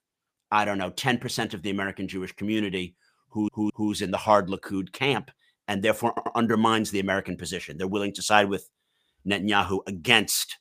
I don't know, ten percent of the American Jewish community who's in the hard Likud camp, and therefore undermines the American position. They're willing to side with Netanyahu against